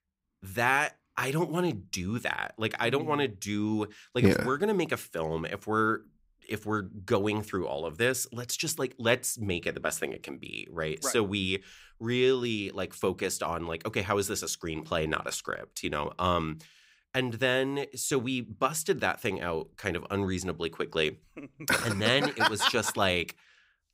that I don't want to do that. Like I don't want to do like yeah. if we're going to make a film, if we're if we're going through all of this, let's just like let's make it the best thing it can be, right? right. So we really like focused on like okay, how is this a screenplay, not a script, you know? Um and then, so we busted that thing out kind of unreasonably quickly, and then it was just like,